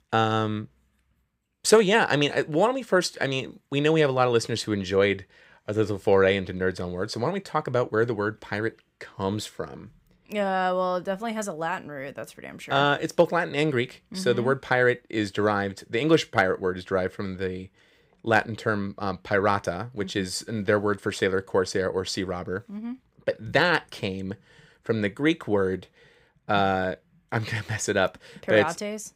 So, yeah, I mean, why don't we first? I mean, we know we have a lot of listeners who enjoyed a little foray into nerds on words. So, why don't we talk about where the word pirate comes from? Yeah, uh, well, it definitely has a Latin root, that's for damn sure. Uh, it's both Latin and Greek. Mm-hmm. So, the word pirate is derived, the English pirate word is derived from the Latin term um, pirata, which mm-hmm. is in their word for sailor, corsair, or sea robber. Mm-hmm. But that came from the Greek word, uh, I'm going to mess it up. Pirates?